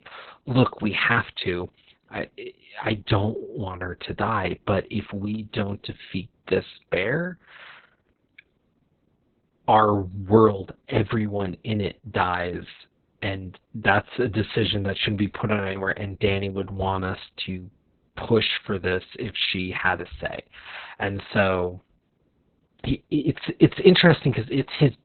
look we have to i i don't want her to die but if we don't defeat this bear our world everyone in it dies and that's a decision that shouldn't be put on anywhere and danny would want us to push for this if she had a say. And so he, it's it's interesting cuz it's his